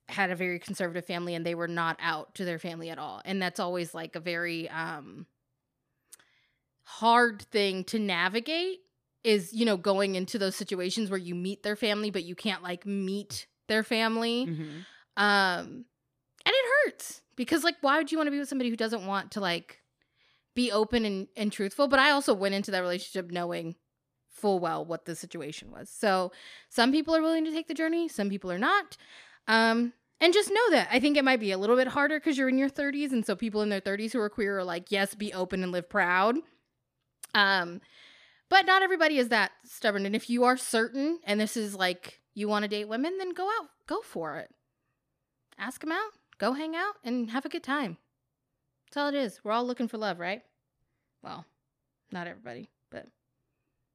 had a very conservative family and they were not out to their family at all. And that's always like a very um hard thing to navigate is you know going into those situations where you meet their family but you can't like meet their family mm-hmm. um, and it hurts because like why would you want to be with somebody who doesn't want to like be open and, and truthful? but I also went into that relationship knowing, Full well, what the situation was. So, some people are willing to take the journey, some people are not. um And just know that I think it might be a little bit harder because you're in your 30s. And so, people in their 30s who are queer are like, yes, be open and live proud. um But not everybody is that stubborn. And if you are certain and this is like you want to date women, then go out, go for it. Ask them out, go hang out, and have a good time. That's all it is. We're all looking for love, right? Well, not everybody, but.